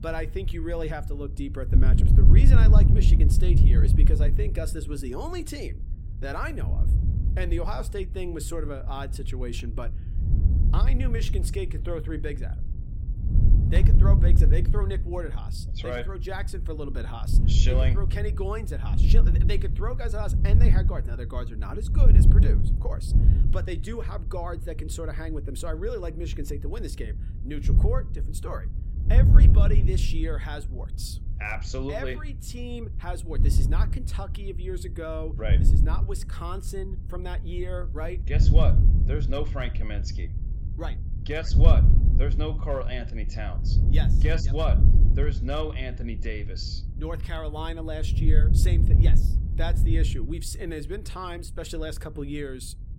But I think you really have to look deeper at the matchups. The reason I like Michigan State here is because I think, Gus, was the only team that I know of. And the Ohio State thing was sort of an odd situation. But I knew Michigan State could throw three bigs at him. They could throw bigs at them. They could throw Nick Ward at Haas. That's they right. could throw Jackson for a little bit at Haas. Schilling. They could throw Kenny Goines at Haas. They could throw guys at Haas and they had guards. Now, their guards are not as good as Purdue's, of course. But they do have guards that can sort of hang with them. So I really like Michigan State to win this game. Neutral court, different story. Everybody this year has warts. Absolutely. Every team has warts. This is not Kentucky of years ago. Right. This is not Wisconsin from that year. Right. Guess what? There's no Frank Kaminsky. Right. Guess right. what? There's no Carl Anthony Towns. Yes. Guess yep. what? There is no Anthony Davis. North Carolina last year, same thing. Yes. That's the issue. We've seen, and there's been times, especially the last couple of years,